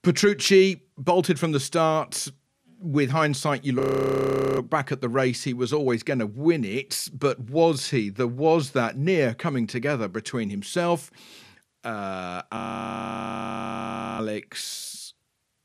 Petrucci bolted from the start. With hindsight, you look back at the race, he was always going to win it, but was he? There was that near coming together between himself, uh, Alex,